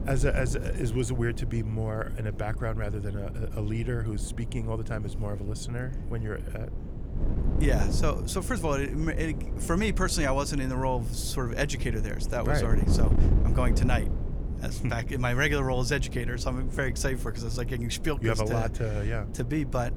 as a, as, a, as was it weird to be more in a background rather than a a leader who's speaking all the time as more of a listener when you're at... yeah so so first of all it, it, for me personally i wasn't in the role of sort of educator there so that right. was already so i'm going tonight as back in my regular role as educator so i'm very excited for it cuz i was like getting you have a to, lot to yeah. to be but